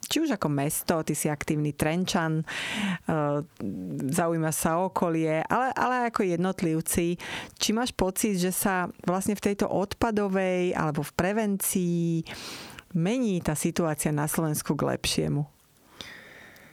či už jako mesto, ty si aktívny trenčan, zaujíma sa okolie, ale, ale ako jednotlivci, či máš pocit, že se vlastně v této odpadové alebo v prevenci mení ta situace na Slovensku k lepšímu?